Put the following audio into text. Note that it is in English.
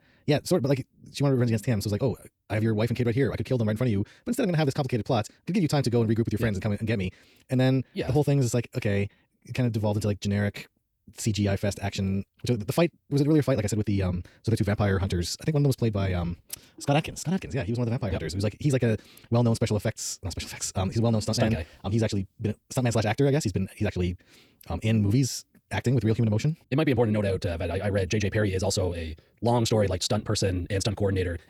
Yeah, sort of. but like she wanted revenge against him, so it's like, oh I have your wife and kid right here. I could kill them right in front of you. But instead I'm gonna have this complicated plot. I could give you time to go and regroup with your friends yeah. and come in and get me. And then yeah the whole thing is just like, okay, it kind of devolved into like generic CGI fest action, which are the, the fight it was an earlier really fight, like I said, with the um so there are two vampire hunters. I think one of them was played by um, Scott Atkins. Scott Atkins, yeah. He was one of the vampire yep. hunters. He was like he's like a well-known special effects. Not special effects. Um, he's a well-known stuntman. stunt, stunt guy. Um, he's actually been a stuntman slash actor, I guess. He's been he's actually um, in movies acting with real human emotion. It might be important to no note out uh, that I I read JJ Perry is also a Long story, like stunt person and stunt coordinator.